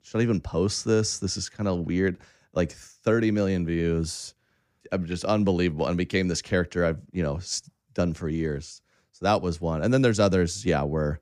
Should I even post this? This is kind of weird. Like thirty million views. I'm just unbelievable, and became this character I've you know done for years. So that was one. And then there's others. Yeah, where